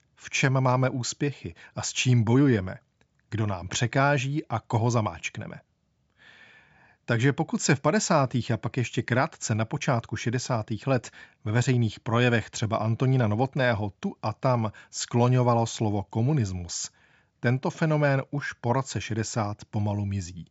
v čem máme úspěchy a s čím bojujeme, kdo nám překáží a koho zamáčkneme. Takže pokud se v 50. a pak ještě krátce na počátku 60. let ve veřejných projevech třeba Antonína Novotného tu a tam skloňovalo slovo komunismus, tento fenomén už po roce 60 pomalu mizí.